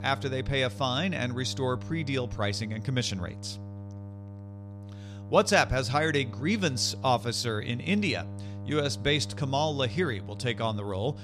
after they pay a fine and restore pre deal pricing and commission rates. WhatsApp has hired a grievance officer in India. US based Kamal Lahiri will take on the role.